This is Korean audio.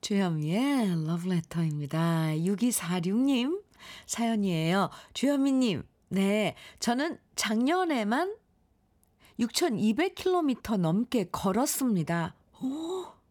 주현미의 러브레터입니다. 6246님 사연이에요. 주현미님 네 저는 작년에만 6200킬로미터 넘게 걸었습니다. 오!